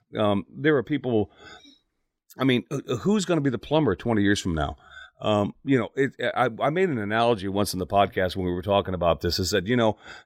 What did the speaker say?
Um, there are people I mean, who's gonna be the plumber twenty years from now? Um, you know, it, I I made an analogy once in the podcast when we were talking about this. I said, you know,